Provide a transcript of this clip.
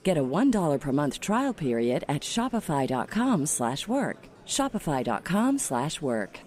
Get a one dollar per month trial period at Shopify.com/work. Shopify.com/work.